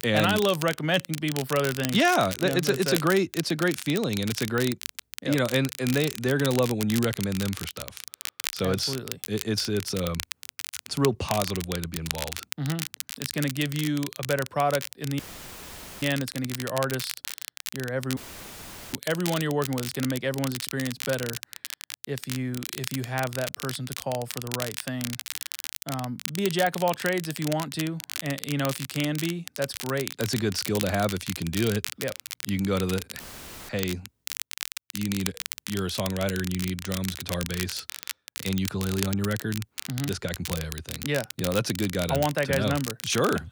and, and I love recommending people for other things. Yeah, yeah it's it's, a, it's it. a great it's a great feeling, and it's a great yep. you know, and, and they they're gonna love it when you recommend them for stuff. So Absolutely. it's it, it's it's a it's a real positive way to be involved. Mm-hmm. It's going to give you a better product in the end. It's going to give your artist, your every everyone you're working with, it's going to make everyone's experience better if you if you have that person to call for the right thing. Um, be a jack of all trades if you want to, and, you know, if you can be, that's great. That's a good skill to have if you can do it. Yep, you can go to the hey, you need you're a songwriter and you need drums, guitar, bass, and ukulele on your record. Mm-hmm. This guy can play everything. Yeah, you know that's a good guy. To, I want that to guy's know. number. Sure,